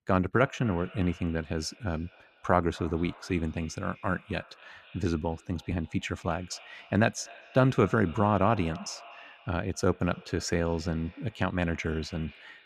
gone to production or anything that has has um, Progress of the week, so even things that are, aren't yet visible, things behind feature flags, and that's done to a very broad audience. Uh, it's open up to sales and account managers, and